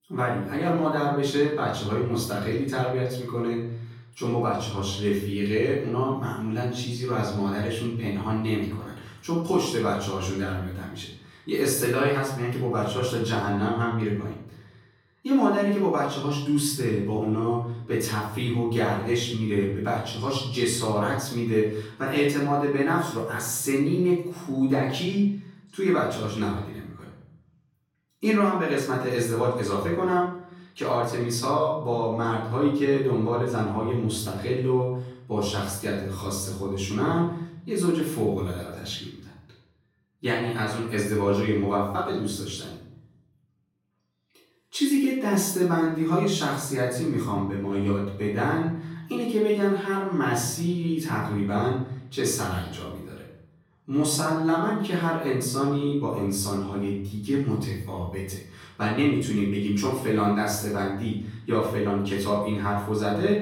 ولی اگر مادر بشه بچه های مستقلی تربیت میکنه چون با بچه هاش رفیقه اونا معمولا چیزی رو از مادرشون پنهان نمیکنن چون پشت بچه هاشون در میاد میشه یه اصطلاحی هست میگن که با بچه هاش تا جهنم هم میره پایین یه مادری که با بچه هاش دوسته با اونا به تفریح و گردش میره به بچه هاش جسارت میده و اعتماد به نفس رو از سنین کودکی توی بچه هاش نهادی نمیکنه. این رو هم به قسمت ازدواج اضافه کنم که آرتمیس ها با مردهایی که دنبال زنهای مستقل و با شخصیت خاص خودشونن یه زوج فوقلا رو تشکیل میدن یعنی از اون ازدواج های موفق دوست داشتنی چیزی که دست های شخصیتی میخوام به ما یاد بدن اینه که بگن هر مسیری تقریبا چه سرانجامی داره مسلما که هر انسانی با انسانهای دیگه متفاوته و نمیتونیم بگیم چون فلان دستبندی یا فلان کتاب این حرف زده